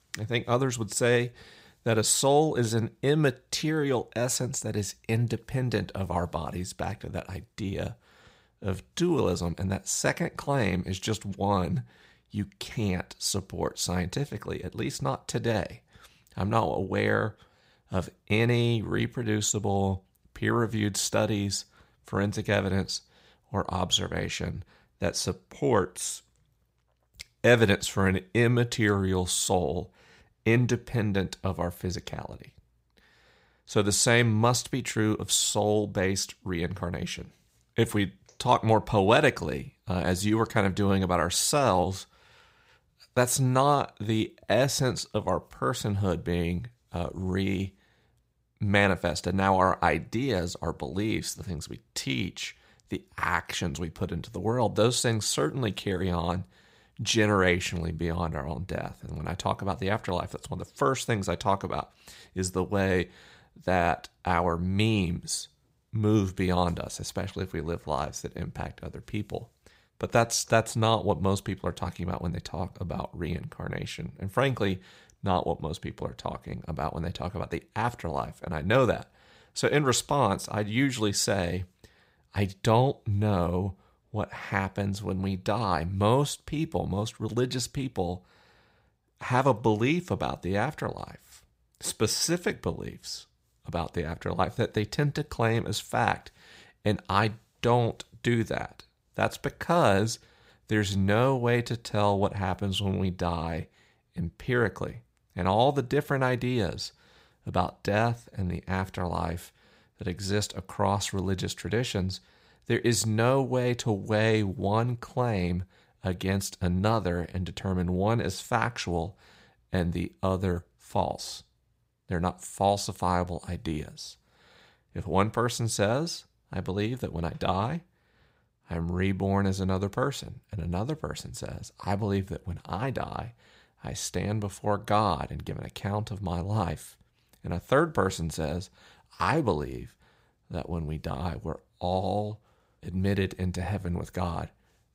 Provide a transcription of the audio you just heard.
I think others would say that a soul is an immaterial essence that is independent of our bodies, back to that idea of dualism. And that second claim is just one you can't support scientifically, at least not today. I'm not aware. Of any reproducible peer reviewed studies, forensic evidence, or observation that supports evidence for an immaterial soul independent of our physicality. So the same must be true of soul based reincarnation. If we talk more poetically, uh, as you were kind of doing about ourselves, that's not the essence of our personhood being uh, re manifest and now our ideas our beliefs the things we teach the actions we put into the world those things certainly carry on generationally beyond our own death and when i talk about the afterlife that's one of the first things i talk about is the way that our memes move beyond us especially if we live lives that impact other people but that's that's not what most people are talking about when they talk about reincarnation and frankly not what most people are talking about when they talk about the afterlife. And I know that. So, in response, I'd usually say, I don't know what happens when we die. Most people, most religious people, have a belief about the afterlife, specific beliefs about the afterlife that they tend to claim as fact. And I don't do that. That's because there's no way to tell what happens when we die empirically. And all the different ideas about death and the afterlife that exist across religious traditions, there is no way to weigh one claim against another and determine one as factual and the other false. They're not falsifiable ideas. If one person says, I believe that when I die, I'm reborn as another person, and another person says, I believe that when I die, I stand before God and give an account of my life. And a third person says, I believe that when we die, we're all admitted into heaven with God.